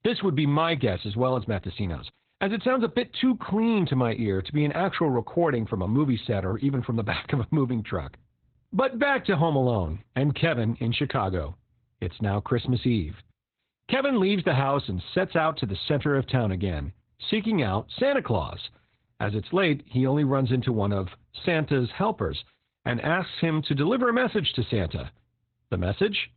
This would be my guess as well as Mattesino's, as it sounds a bit too clean to my ear to be an actual recording from a movie set or even from the back of a moving truck. But back to Home Alone and Kevin in Chicago. It's now Christmas Eve. Kevin leaves the house and sets out to the center of town again, seeking out Santa Claus. As it's late, he only runs into one of Santa's helpers and asks him to deliver a message to Santa. The message?